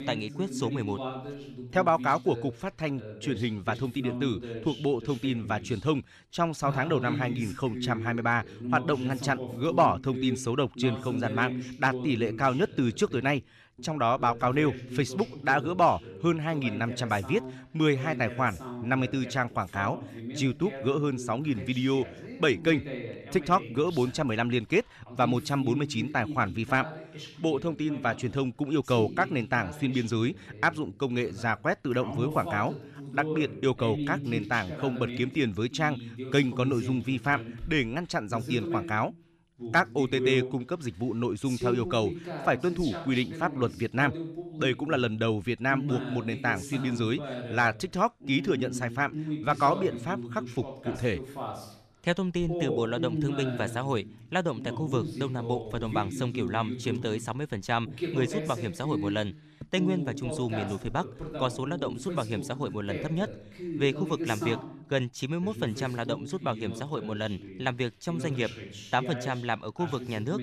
tại nghị quyết số 11. Theo báo cáo của Cục Phát thanh Truyền hình và Thông tin Điện tử thuộc Bộ Thông tin và Truyền thông, trong 6 tháng đầu năm 2023, hoạt động ngăn chặn gỡ bỏ thông tin xấu độc trên không gian mạng đạt tỷ lệ cao nhất từ trước tới nay. Trong đó, báo cáo nêu Facebook đã gỡ bỏ hơn 2.500 bài viết, 12 tài khoản, 54 trang quảng cáo, YouTube gỡ hơn 6.000 video, 7 kênh, TikTok gỡ 415 liên kết và 149 tài khoản vi phạm bộ thông tin và truyền thông cũng yêu cầu các nền tảng xuyên biên giới áp dụng công nghệ ra quét tự động với quảng cáo đặc biệt yêu cầu các nền tảng không bật kiếm tiền với trang kênh có nội dung vi phạm để ngăn chặn dòng tiền quảng cáo các ott cung cấp dịch vụ nội dung theo yêu cầu phải tuân thủ quy định pháp luật việt nam đây cũng là lần đầu việt nam buộc một nền tảng xuyên biên giới là tiktok ký thừa nhận sai phạm và có biện pháp khắc phục cụ thể theo thông tin từ Bộ Lao động Thương binh và Xã hội, lao động tại khu vực Đông Nam Bộ và Đồng bằng sông Cửu Long chiếm tới 60% người rút bảo hiểm xã hội một lần. Tây Nguyên và Trung du miền núi phía Bắc có số lao động rút bảo hiểm xã hội một lần thấp nhất. Về khu vực làm việc, gần 91% lao động rút bảo hiểm xã hội một lần làm việc trong doanh nghiệp, 8% làm ở khu vực nhà nước